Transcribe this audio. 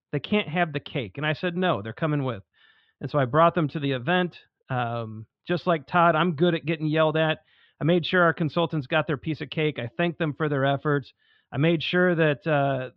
they can't have the cake and i said no they're coming with and so i brought them to the event um, just like todd i'm good at getting yelled at I made sure our consultants got their piece of cake. I thanked them for their efforts. I made sure that uh,